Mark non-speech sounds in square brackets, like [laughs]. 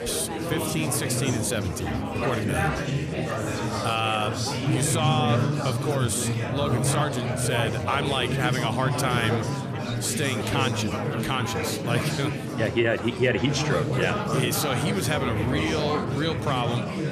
15 16 and 17 according to him uh, you saw of course, Logan Sargent said, "I'm like having a hard time staying conscious. Conscious, like [laughs] yeah, he had he, he had a heat stroke. Yeah, so he was having a real real problem.